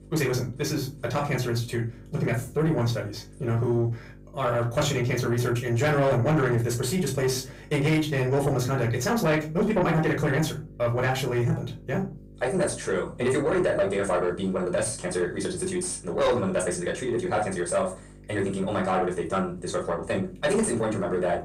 who say, "Listen, this is a top cancer institute." looking at 31 studies, you know, who are, are questioning cancer research in general and wondering if this prestigious place engaged in willful misconduct, it sounds like those people might not get a clear answer of what actually happened. yeah? i think that's true. and if you're worried that like dana farber being one of the best cancer research institutes in the world and one of the best places to get treated if you have cancer yourself, and you're thinking, oh my god, what if they've done this sort of horrible thing? i think it's important to remember that